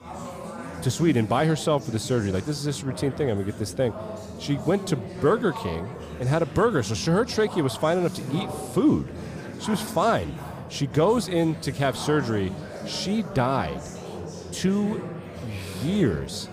to Sweden by herself for the surgery. Like, this is this routine thing. I'm gonna get this thing. She went to Burger King and had a burger. So her trachea was fine enough to eat food, she was fine. She goes in to have surgery she died two years